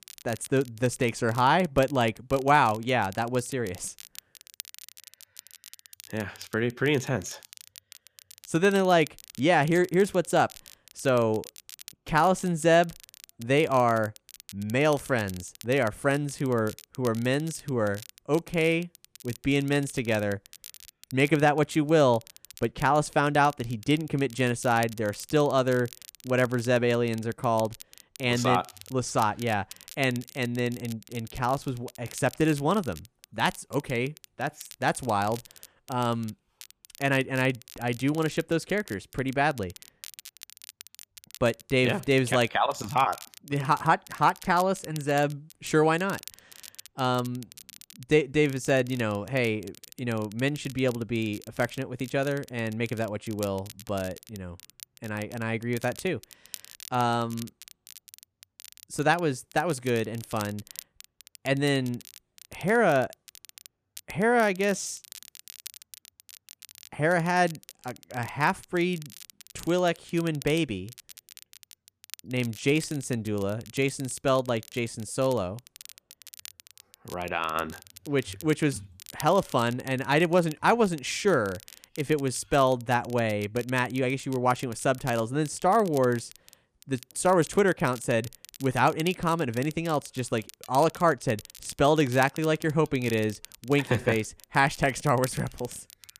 that's the the stakes are high but like but wow yeah that was serious yeah it's pretty pretty intense so then they're like yeah here here's what's up so Callus and Zeb, they are male friends. They are friends who are, who are men's who are okay with being men's together. Make of that what you will, but Callus found out that he didn't commit genocide. There are still other whatever Zeb aliens are called. And Lasat, then, Lasat yeah. And and then Callus was w- accepted as one of them. That's okay. That's that's wild. Um, and I and I I do want to ship those characters pretty badly. But Dave, yeah. Dave's K- like callus is hot, hot, hot, hot and Zeb. Sure, why not? Um, Dave has said, you know, hey, you know, men should be able to be affectionate with each other and make of that what you will. But you know, and I and I agree with that too. Um, so that was that was good and fun, and then Hera, Hera, I guess. Hera had a, a half breed Twi'lek human baby named jason cindula jason spelled like jason solo right on which which was hella fun and i wasn't i wasn't sure if it was spelled that way but matt you i guess you were watching with subtitles and then star wars the star wars twitter account said without any comment of anything else just like a la carte said spelled exactly like you're hoping it is wink the face hashtag star wars rebels